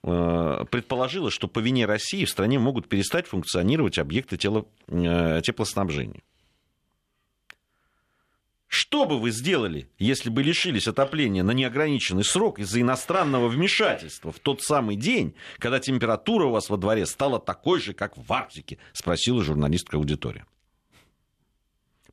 предположила, что по вине России в стране могут перестать функционировать объекты тело... теплоснабжения что бы вы сделали, если бы лишились отопления на неограниченный срок из-за иностранного вмешательства в тот самый день, когда температура у вас во дворе стала такой же, как в Арктике? Спросила журналистка аудитория.